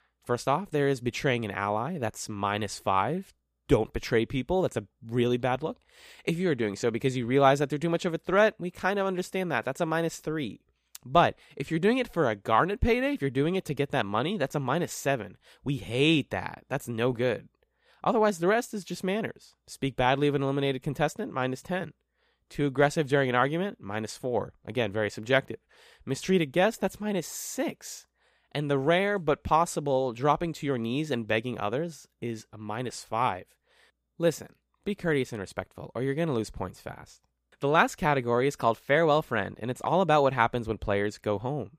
First off, there is betraying an ally. That's minus five. Don't betray people. That's a really bad look. If you are doing so because you realize that they're too much of a threat, we kind of understand that. That's a minus three but if you're doing it for a garnet payday if you're doing it to get that money that's a minus seven we hate that that's no good otherwise the rest is just manners speak badly of an eliminated contestant minus ten too aggressive during an argument minus four again very subjective mistreat a guest that's minus six and the rare but possible dropping to your knees and begging others is a minus five listen be courteous and respectful or you're going to lose points fast the last category is called Farewell Friend, and it's all about what happens when players go home.